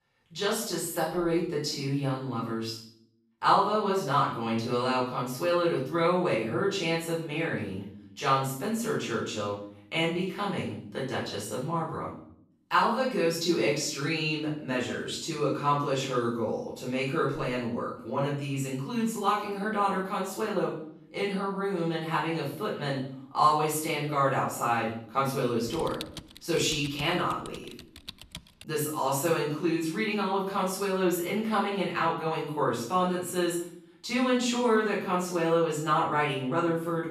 just to separate the two young lovers. Alva was not going to allow Consuelo to throw away her chance of marrying John Spencer Churchill and becoming the Duchess of Marlborough. Alva goes to extreme measures to accomplish her goal, to make her plan work. One of these includes locking her daughter Consuelo in her room and having a footman always stand guard outside Consuelo's door so she cannot leave. This also includes reading all of Consuelo's incoming and outgoing correspondences to ensure that Consuelo is not writing Rutherford